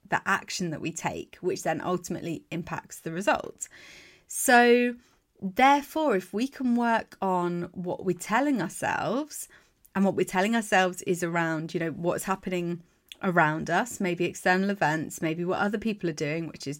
The action that we take, which then ultimately impacts the results. So, therefore, if we can work on what we're telling ourselves, and what we're telling ourselves is around, you know, what's happening around us, maybe external events, maybe what other people are doing, which is,